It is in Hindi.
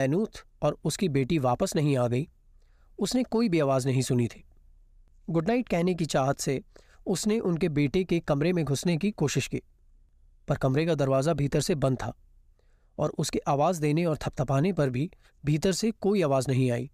और उसकी बेटी वापस नहीं आ गई उसने कोई भी आवाज नहीं सुनी थी गुड नाइट कहने की चाहत से उसने उनके बेटे के कमरे में घुसने की कोशिश की पर कमरे का दरवाजा भीतर से बंद था और उसके आवाज देने और थपथपाने पर भी भीतर से कोई आवाज नहीं आई